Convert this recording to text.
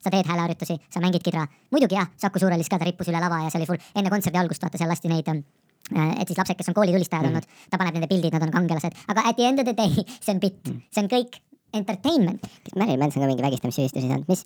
sa teed hääleharjutusi , sa mängid kidra . muidugi jah , Saku Suurhallis ka , ta rippus üle lava ja see oli full , enne kontserdi algust , vaata , seal lasti neid . et siis lapsed , kes on koolitulistajad mm -hmm. olnud , ta paneb nende pildid , nad on kangelased , aga at the end of the day see on bitt , see on kõik entertainment  kas Marilyn Manson ka mingi vägistamissühistu siis on ? mis